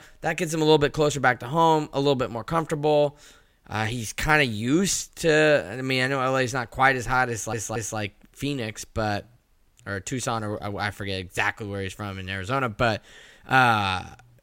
That gets him a little bit closer back to home, a little bit more comfortable. Uh, he's kind of used to. I mean, I know L.A. is not quite as hot as like Phoenix, but or Tucson, or I forget exactly where he's from in Arizona. But